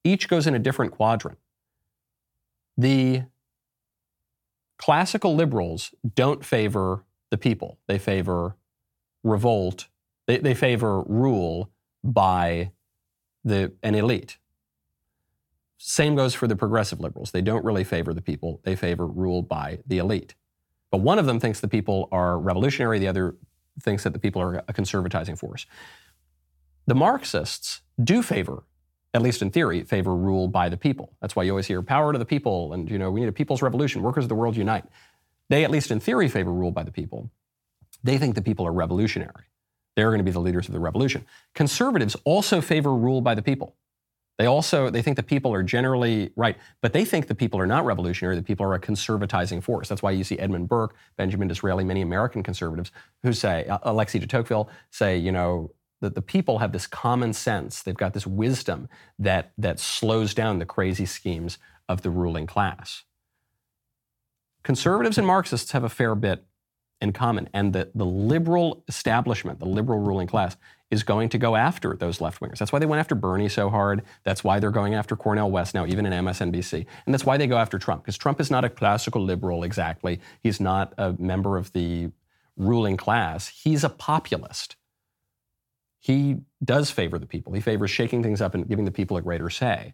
each goes in a different quadrant the classical liberals don't favor the people they favor revolt they, they favor rule by the an elite same goes for the progressive liberals. they don't really favor the people. they favor rule by the elite. but one of them thinks the people are revolutionary. the other thinks that the people are a conservatizing force. the marxists do favor, at least in theory, favor rule by the people. that's why you always hear power to the people. and, you know, we need a people's revolution. workers of the world, unite. they at least in theory favor rule by the people. they think the people are revolutionary. they're going to be the leaders of the revolution. conservatives also favor rule by the people they also they think the people are generally right but they think the people are not revolutionary the people are a conservatizing force that's why you see edmund burke benjamin disraeli many american conservatives who say alexis de tocqueville say you know that the people have this common sense they've got this wisdom that that slows down the crazy schemes of the ruling class conservatives and marxists have a fair bit in common and the, the liberal establishment the liberal ruling class is going to go after those left-wingers that's why they went after bernie so hard that's why they're going after cornell west now even in msnbc and that's why they go after trump because trump is not a classical liberal exactly he's not a member of the ruling class he's a populist he does favor the people he favors shaking things up and giving the people a greater say